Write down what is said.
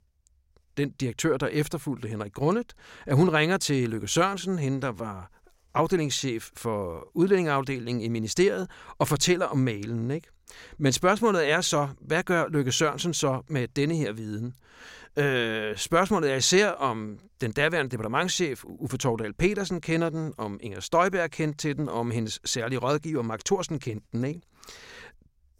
den direktør, der efterfulgte Henrik Grundet, at hun ringer til Løkke Sørensen, hende der var afdelingschef for udlændingeafdelingen i ministeriet, og fortæller om mailen. Ikke? Men spørgsmålet er så, hvad gør Løkke Sørensen så med denne her viden? Øh, spørgsmålet er især, om den daværende departementschef Uffe Petersen kender den, om Inger Støjberg kendte til den, om hendes særlige rådgiver Mark Thorsen kendte den. Ikke?